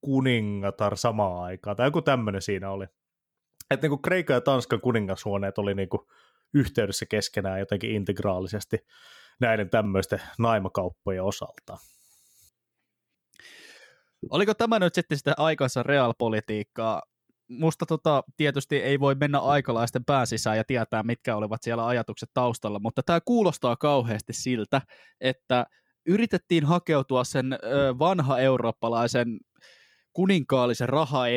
kuningatar samaan aikaan, tai joku tämmöinen siinä oli. Et niin kuin Kreikan ja Tanskan kuningashuoneet oli niin kuin yhteydessä keskenään jotenkin integraalisesti näiden tämmöisten naimakauppojen osalta. Oliko tämä nyt sitten sitä aikansa realpolitiikkaa, musta tota, tietysti ei voi mennä aikalaisten pääsisään ja tietää, mitkä olivat siellä ajatukset taustalla, mutta tämä kuulostaa kauheasti siltä, että yritettiin hakeutua sen vanha eurooppalaisen kuninkaallisen